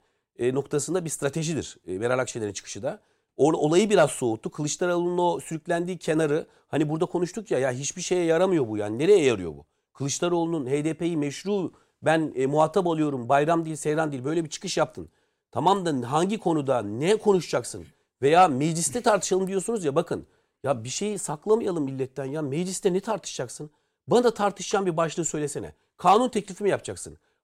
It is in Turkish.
noktasında bir stratejidir Berarakşehir'in çıkışı da olayı biraz soğuttu Kılıçdaroğlu'nun o sürüklendiği kenarı hani burada konuştuk ya ya hiçbir şeye yaramıyor bu yani nereye yarıyor bu Kılıçdaroğlu'nun HDP'yi meşru ben e, muhatap alıyorum Bayram değil Seyran değil böyle bir çıkış yaptın tamam da hangi konuda ne konuşacaksın veya mecliste tartışalım diyorsunuz ya bakın ya bir şey saklamayalım milletten ya mecliste ne tartışacaksın bana tartışacağın bir başlığı söylesene kanun teklifi mi yapacaksın